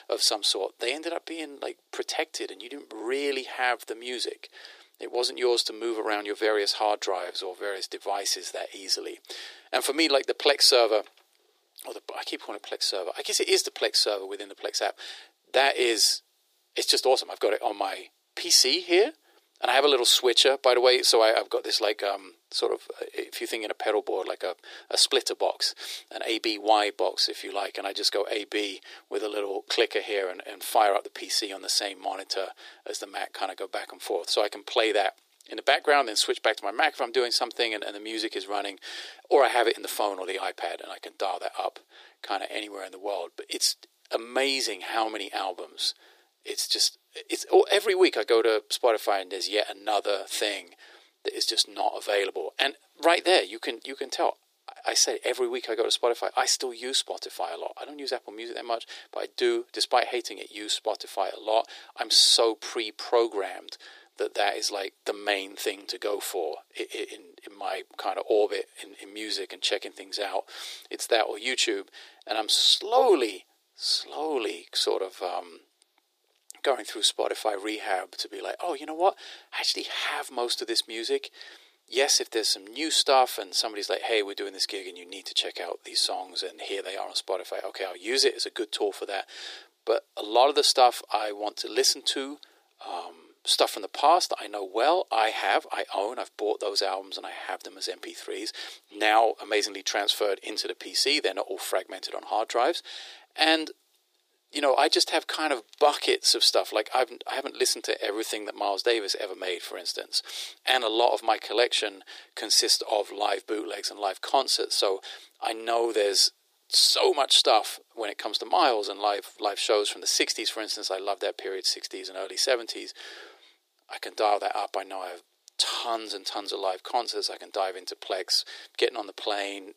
of some sort, they ended up being like protected and you didn't really have the music. It wasn't yours to move around your various hard drives or various devices that easily. And for me, like the Plex server, or the I keep calling it Plex Server. I guess it is the Plex server within the Plex app. That is it's just awesome. I've got it on my PC here. And I have a little switcher, by the way. So I, I've got this, like, um, sort of, if you think in a pedal board, like a a splitter box, an A B Y box, if you like. And I just go A B with a little clicker here and, and fire up the PC on the same monitor as the Mac, kind of go back and forth. So I can play that in the background, then switch back to my Mac if I'm doing something and, and the music is running, or I have it in the phone or the iPad, and I can dial that up, kind of anywhere in the world. But it's amazing how many albums. It's just. It's every week I go to Spotify and there's yet another thing that is just not available. And right there, you can you can tell. I say every week I go to Spotify, I still use Spotify a lot. I don't use Apple Music that much, but I do, despite hating it, use Spotify a lot. I'm so pre programmed that that is like the main thing to go for in, in my kind of orbit in, in music and checking things out. It's that or YouTube. And I'm slowly, slowly sort of. Um, Going through Spotify rehab to be like, oh, you know what? I actually have most of this music. Yes, if there's some new stuff and somebody's like, hey, we're doing this gig and you need to check out these songs and here they are on Spotify, okay, I'll use it. It's a good tool for that. But a lot of the stuff I want to listen to, um, stuff from the past that I know well, I have, I own, I've bought those albums and I have them as MP3s now amazingly transferred into the PC. They're not all fragmented on hard drives. And you know, I just have kind of buckets of stuff. Like I've, I haven't listened to everything that Miles Davis ever made, for instance. And a lot of my collection consists of live bootlegs and live concerts. So I know there's so much stuff when it comes to Miles and live live shows from the '60s, for instance. I love that period '60s and early '70s. I can dial that up. I know I have tons and tons of live concerts. I can dive into Plex, getting on the plane,